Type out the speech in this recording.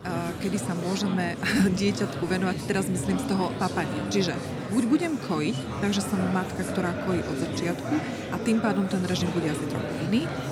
kedy sa môžeme dieťatku venovať, teraz myslím z toho papania. Čiže buď budem kojiť, takže som matka, ktorá kojí od začiatku mm-hmm. a tým pádom ten režim bude asi trochu iný